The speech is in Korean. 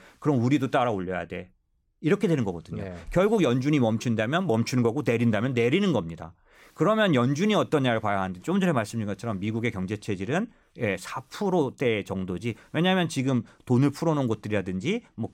그럼 우리도 따라 올려야 돼. 이렇게 되는 거거든요. 네. 결국 연준이 멈춘다면 멈추는 거고 내린다면 내리는 겁니다. 그러면 연준이 어떠냐를 봐야 하는데 좀 전에 말씀드린 것처럼 미국의 경제체질은 4%대 정도지 왜냐하면 지금 돈을 풀어놓은 것들이라든지 뭐